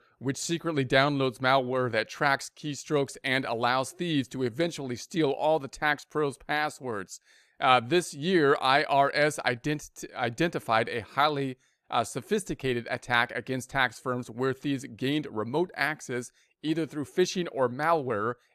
which secretly downloads malware that tracks keystrokes and allows thieves to eventually steal all the tax pro's passwords uh, this year irs ident- identified a highly uh, sophisticated attack against tax firms where thieves gained remote access either through phishing or malware